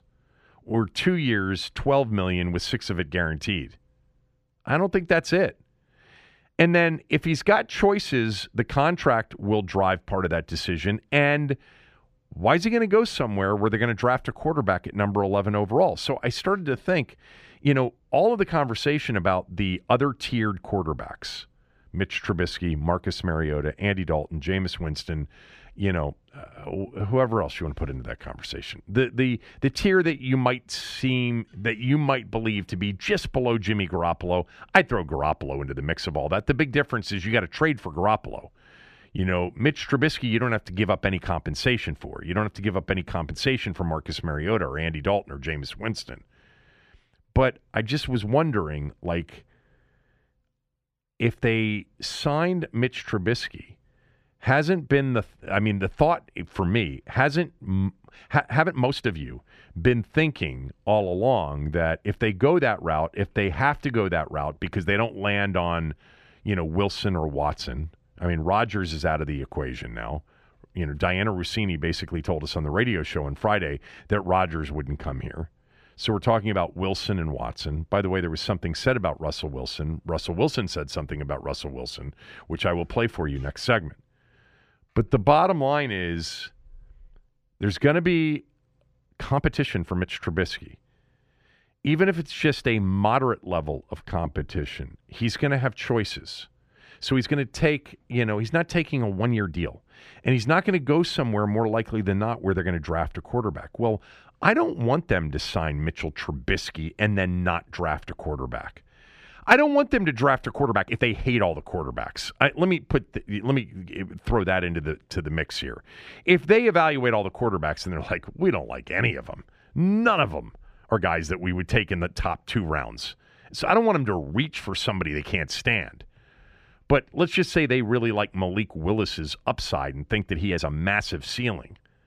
or two years twelve million with six of it guaranteed i don't think that's it and then if he's got choices the contract will drive part of that decision and why is he going to go somewhere where they're going to draft a quarterback at number 11 overall so i started to think you know all of the conversation about the other tiered quarterbacks Mitch Trubisky, Marcus Mariota, Andy Dalton, Jameis Winston, you know, uh, wh- whoever else you want to put into that conversation. The, the, the tier that you might seem, that you might believe to be just below Jimmy Garoppolo, I'd throw Garoppolo into the mix of all that. The big difference is you got to trade for Garoppolo. You know, Mitch Trubisky, you don't have to give up any compensation for. You don't have to give up any compensation for Marcus Mariota or Andy Dalton or Jameis Winston. But I just was wondering, like, if they signed Mitch Trubisky, hasn't been the—I mean, the thought for me hasn't—haven't ha, most of you been thinking all along that if they go that route, if they have to go that route because they don't land on, you know, Wilson or Watson? I mean, Rogers is out of the equation now. You know, Diana Rossini basically told us on the radio show on Friday that Rogers wouldn't come here. So we're talking about Wilson and Watson. By the way, there was something said about Russell Wilson. Russell Wilson said something about Russell Wilson, which I will play for you next segment. But the bottom line is, there's going to be competition for Mitch Trubisky. Even if it's just a moderate level of competition, he's going to have choices. So he's going to take, you know, he's not taking a one-year deal, and he's not going to go somewhere more likely than not where they're going to draft a quarterback. Well. I don't want them to sign Mitchell Trubisky and then not draft a quarterback. I don't want them to draft a quarterback if they hate all the quarterbacks. I, let, me put the, let me throw that into the, to the mix here. If they evaluate all the quarterbacks and they're like, we don't like any of them, none of them are guys that we would take in the top two rounds. So I don't want them to reach for somebody they can't stand. But let's just say they really like Malik Willis's upside and think that he has a massive ceiling.